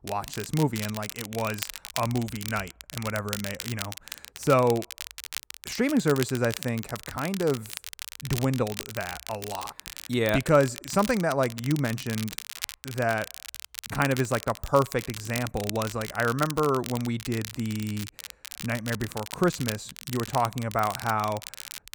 watch this movie and like it was a movie night and whatever it may you know so streaming services i think have kind of dwindled that a lot yeah because something that like you mentioned that kind of is like the perfect example was like i remember when we did the Nightmare Before Christmas. You were talking about how